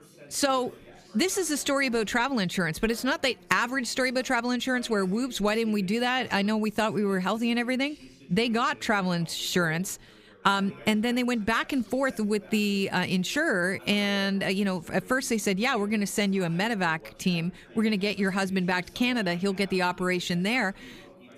so this is a story about travel insurance but it's not the average story about travel insurance where whoops why didn't we do that i know we thought we were healthy and everything they got travel insurance um, and then they went back and forth with the uh, insurer and uh, you know at first they said yeah we're going to send you a medivac team we're going to get your husband back to canada he'll get the operation there